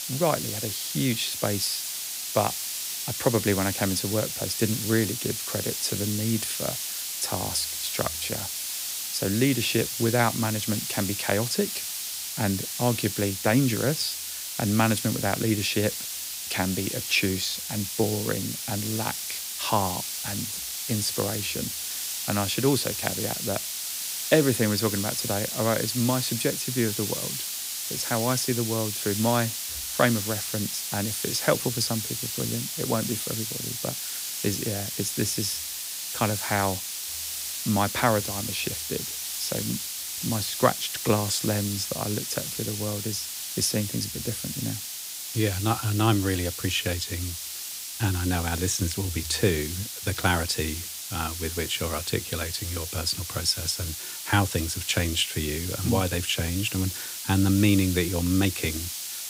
rightly had a huge space but i probably when i came into the workplace didn't really give credit to the need for task structure so leadership without management can be chaotic and arguably dangerous and management without leadership can be obtuse and boring and lack heart and inspiration and i should also caveat that everything we're talking about today all right is my subjective view of the world it's how i see the world through my frame of reference and if it's helpful for some people brilliant it won't be for everybody but is yeah it's this is kind of how my paradigm has shifted so my scratched glass lens that i looked at through the world is is seeing things a bit differently now yeah and, I, and i'm really appreciating and i know our listeners will be too the clarity uh, with which you're articulating your personal process and how things have changed for you and why they've changed and when, and the meaning that you're making